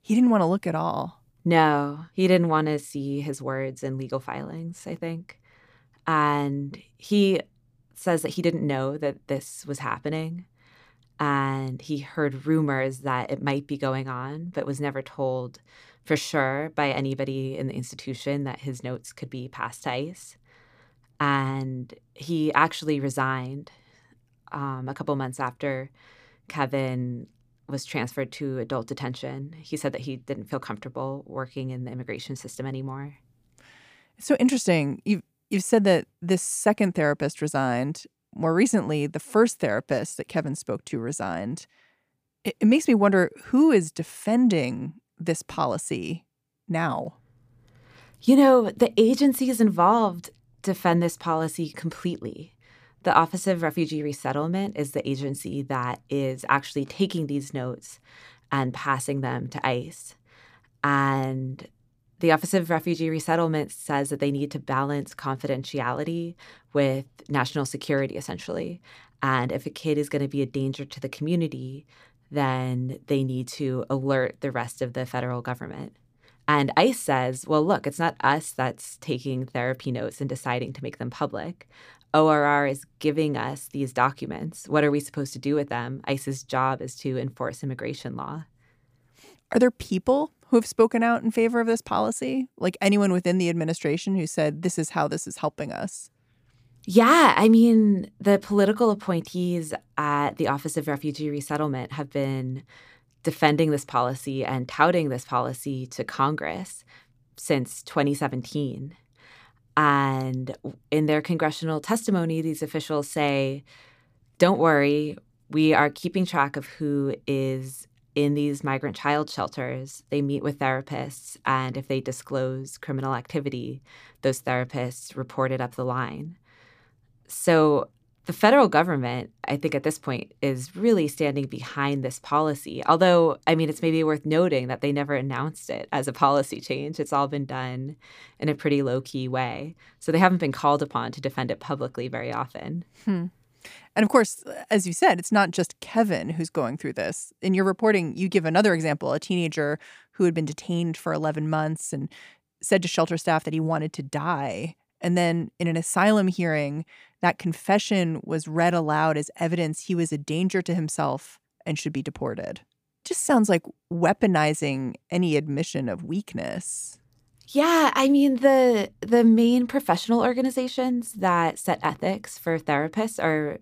He didn't want to look at all. No, he didn't want to see his words in legal filings. I think, and he says that he didn't know that this was happening, and he heard rumors that it might be going on, but was never told for sure by anybody in the institution that his notes could be passed ice, and he actually resigned um, a couple months after Kevin. Was transferred to adult detention. He said that he didn't feel comfortable working in the immigration system anymore. It's so interesting. You've, you've said that this second therapist resigned more recently. The first therapist that Kevin spoke to resigned. It, it makes me wonder who is defending this policy now. You know, the agencies involved defend this policy completely. The Office of Refugee Resettlement is the agency that is actually taking these notes and passing them to ICE. And the Office of Refugee Resettlement says that they need to balance confidentiality with national security, essentially. And if a kid is going to be a danger to the community, then they need to alert the rest of the federal government. And ICE says, well, look, it's not us that's taking therapy notes and deciding to make them public. ORR is giving us these documents. What are we supposed to do with them? ICE's job is to enforce immigration law. Are there people who have spoken out in favor of this policy? Like anyone within the administration who said, this is how this is helping us? Yeah. I mean, the political appointees at the Office of Refugee Resettlement have been defending this policy and touting this policy to Congress since 2017. And in their congressional testimony, these officials say, don't worry, we are keeping track of who is in these migrant child shelters. They meet with therapists, and if they disclose criminal activity, those therapists report it up the line. So, the federal government, I think at this point, is really standing behind this policy. Although, I mean, it's maybe worth noting that they never announced it as a policy change. It's all been done in a pretty low key way. So they haven't been called upon to defend it publicly very often. Hmm. And of course, as you said, it's not just Kevin who's going through this. In your reporting, you give another example a teenager who had been detained for 11 months and said to shelter staff that he wanted to die. And then in an asylum hearing, that confession was read aloud as evidence he was a danger to himself and should be deported. Just sounds like weaponizing any admission of weakness. Yeah, I mean the the main professional organizations that set ethics for therapists